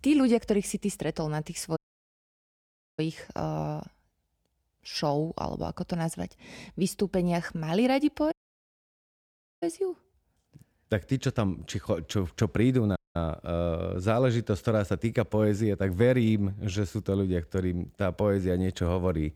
tí ľudia, ktorých si ty stretol na tých svojich uh, show, alebo ako to nazvať, vystúpeniach, mali radi poéziu? Tak tí, čo, tam, či, čo, čo prídu na uh, záležitosť, ktorá sa týka poézie, tak verím, že sú to ľudia, ktorým tá poézia niečo hovorí.